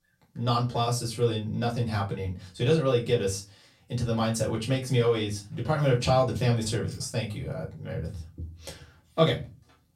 non plus. It's really nothing happening. So he doesn't really get us into the mindset, which makes me always Department of Child and Family Services. Thank you, uh, Meredith. Okay, uh,